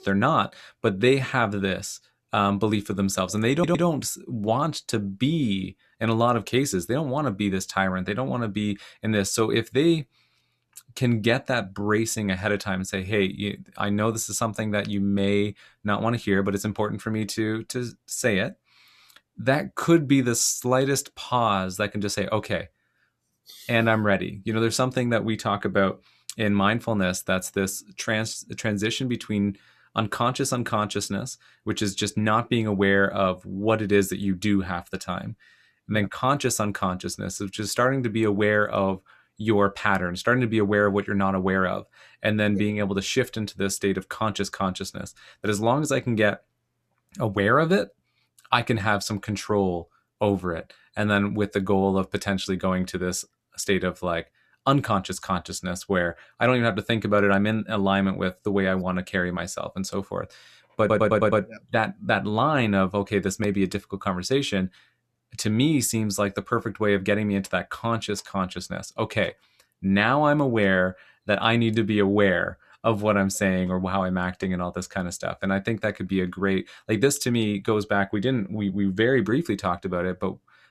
they're not but they have this um, belief of themselves and they don't want to be in a lot of cases they don't want to be this tyrant they don't want to be in this so if they can get that bracing ahead of time and say hey you, I know this is something that you may not want to hear but it's important for me to to say it that could be the slightest pause that can just say okay and I'm ready. You know, there's something that we talk about in mindfulness that's this trans transition between unconscious unconsciousness, which is just not being aware of what it is that you do half the time, and then yeah. conscious unconsciousness, which is starting to be aware of your pattern, starting to be aware of what you're not aware of, and then yeah. being able to shift into this state of conscious consciousness that as long as I can get aware of it, I can have some control over it. And then with the goal of potentially going to this state of like unconscious consciousness where i don't even have to think about it i'm in alignment with the way i want to carry myself and so forth but yeah. that that line of okay this may be a difficult conversation to me seems like the perfect way of getting me into that conscious consciousness okay now i'm aware that i need to be aware of what i'm saying or how i'm acting and all this kind of stuff and i think that could be a great like this to me goes back we didn't we, we very briefly talked about it but